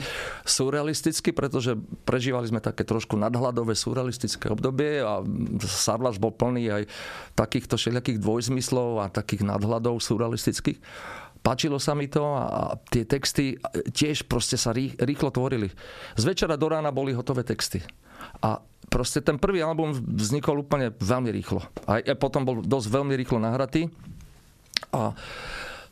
surrealistický, pretože prežívali sme také trošku nadhľadové surrealistické obdobie a Sarváš bol plný aj takýchto, všetkých dvojzmyslov a takých nadhľadov surrealistických. Pačilo sa mi to a tie texty tiež proste sa rýchlo tvorili. Z večera do rána boli hotové texty a proste ten prvý album vznikol úplne veľmi rýchlo. A potom bol dosť veľmi rýchlo nahratý a